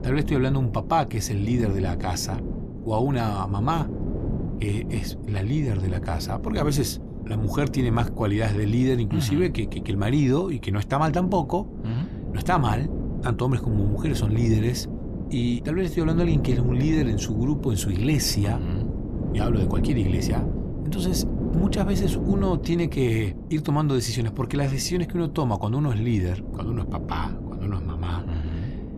Tal vez estoy hablando de un papá que es el líder de la casa, o a una mamá que es la líder de la casa, porque a veces la mujer tiene más cualidades de líder inclusive uh-huh. que, que, que el marido, y que no está mal tampoco. Uh-huh. No está mal, tanto hombres como mujeres son líderes, y tal vez estoy hablando de alguien que es un líder en su grupo, en su iglesia, uh-huh. y hablo de cualquier iglesia, entonces muchas veces uno tiene que ir tomando decisiones, porque las decisiones que uno toma cuando uno es líder, cuando uno es papá, cuando uno es mamá, uh-huh.